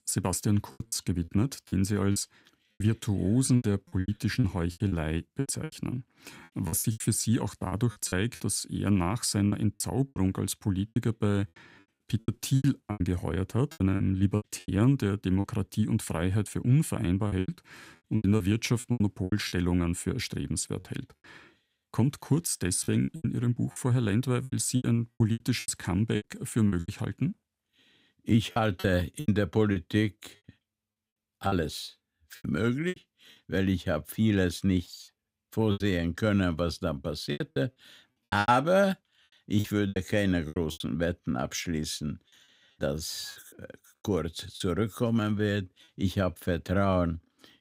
Sebastian Kurz gewidmet, den Sie als Virtuosen der politischen Heuchelei bezeichnen. Was sich für Sie auch dadurch zeigt, dass er nach seiner Entzauberung als Politiker bei Peter Thiel angeheuert hat, einen Libertären, der Demokratie und Freiheit für unvereinbar hält und in der Wirtschaft Monopolstellungen für erstrebenswert hält. Kommt Kurz deswegen in Ihrem Buch vor, Herr Lendwey, weil Sie ein politisches Comeback für möglich halten? Ich halte in der Politik alles für möglich, weil ich habe vieles nicht vorsehen können was dann passierte aber ich würde keine großen Wetten abschließen, dass kurz zurückkommen wird. Ich habe Vertrauen